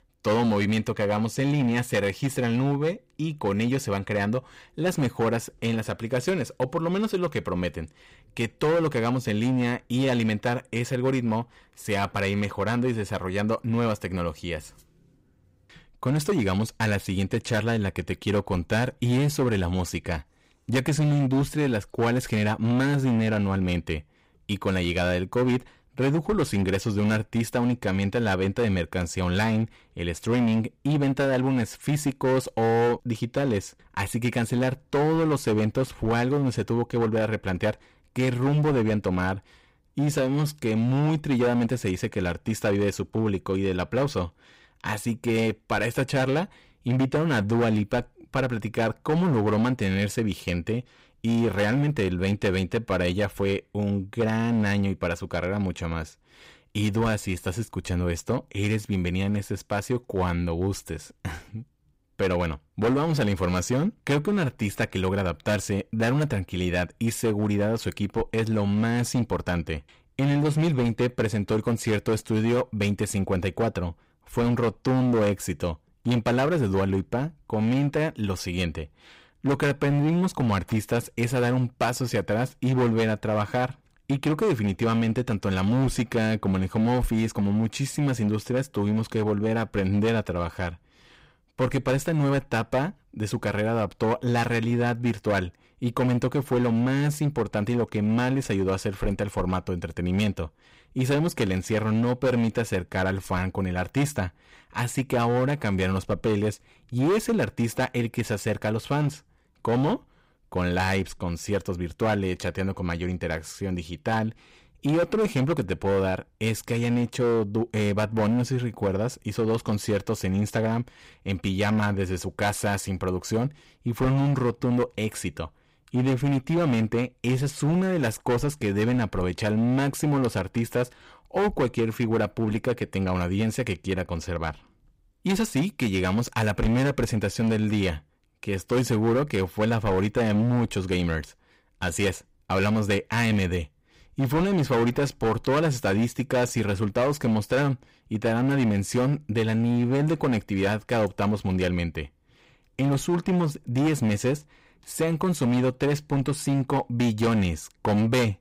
Todo movimiento que hagamos en línea se registra en nube y con ello se van creando las mejoras en las aplicaciones, o por lo menos es lo que prometen: que todo lo que hagamos en línea y alimentar ese algoritmo sea para ir mejorando y desarrollando nuevas tecnologías. Con esto llegamos a la siguiente charla en la que te quiero contar y es sobre la música, ya que es una industria de las cuales genera más dinero anualmente y con la llegada del COVID redujo los ingresos de un artista únicamente a la venta de mercancía online, el streaming y venta de álbumes físicos o digitales. Así que cancelar todos los eventos fue algo donde se tuvo que volver a replantear qué rumbo debían tomar y sabemos que muy trilladamente se dice que el artista vive de su público y del aplauso. Así que para esta charla invitaron a Dua Lipa para platicar cómo logró mantenerse vigente y realmente el 2020 para ella fue un gran año y para su carrera mucho más. Y Dua, si estás escuchando esto, eres bienvenida en este espacio cuando gustes. Pero bueno, volvamos a la información. Creo que un artista que logra adaptarse, dar una tranquilidad y seguridad a su equipo es lo más importante. En el 2020 presentó el concierto Estudio 2054. Fue un rotundo éxito. Y en palabras de Dua Lipa, comenta lo siguiente. Lo que aprendimos como artistas es a dar un paso hacia atrás y volver a trabajar. Y creo que definitivamente tanto en la música, como en el home office, como muchísimas industrias tuvimos que volver a aprender a trabajar. Porque para esta nueva etapa de su carrera adaptó la realidad virtual y comentó que fue lo más importante y lo que más les ayudó a hacer frente al formato de entretenimiento. Y sabemos que el encierro no permite acercar al fan con el artista. Así que ahora cambiaron los papeles y es el artista el que se acerca a los fans. ¿Cómo? Con lives, conciertos virtuales, chateando con mayor interacción digital. Y otro ejemplo que te puedo dar es que hayan hecho... Eh, Bad Bunny, no sé si recuerdas, hizo dos conciertos en Instagram, en pijama desde su casa sin producción, y fueron un rotundo éxito. Y definitivamente esa es una de las cosas que deben aprovechar al máximo los artistas o cualquier figura pública que tenga una audiencia que quiera conservar. Y es así que llegamos a la primera presentación del día, que estoy seguro que fue la favorita de muchos gamers. Así es, hablamos de AMD y fue una de mis favoritas por todas las estadísticas y resultados que mostraron y dan una dimensión del nivel de conectividad que adoptamos mundialmente. En los últimos 10 meses se han consumido 3.5 billones, con B,